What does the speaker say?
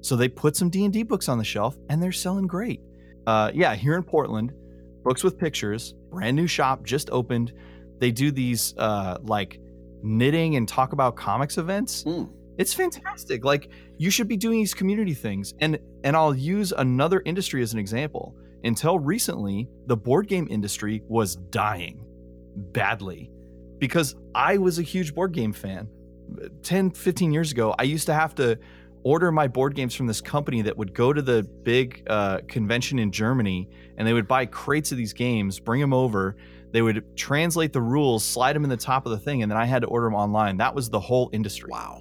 So they put some D D books on the shelf, and they're selling great. Uh, yeah, here in Portland, books with pictures, brand new shop just opened. They do these uh, like knitting and talk about comics events. Mm. It's fantastic. like you should be doing these community things and and I'll use another industry as an example. until recently, the board game industry was dying badly because I was a huge board game fan. 10, 15 years ago, I used to have to order my board games from this company that would go to the big uh, convention in Germany and they would buy crates of these games, bring them over, they would translate the rules, slide them in the top of the thing and then I had to order them online. That was the whole industry. Wow.